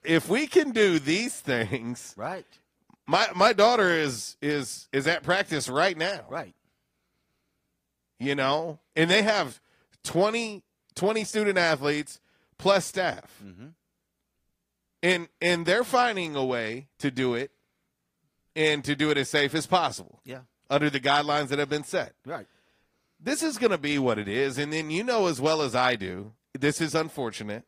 if we can do these things. Right. My my daughter is is is at practice right now. Right. You know, and they have 20, 20 student athletes plus staff. Mm hmm. And and they're finding a way to do it and to do it as safe as possible. Yeah. Under the guidelines that have been set. Right. This is gonna be what it is, and then you know as well as I do, this is